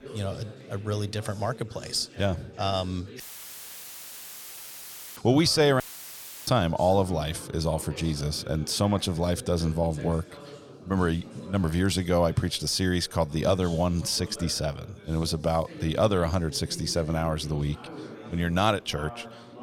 you know a, a really different marketplace. Yeah, um, what well, we say around time: all of life is all for Jesus, and so much of life does involve work. Remember a number of years ago, I preached a series called The Other 167, and it was about the other 167 hours of the week when you're not at church.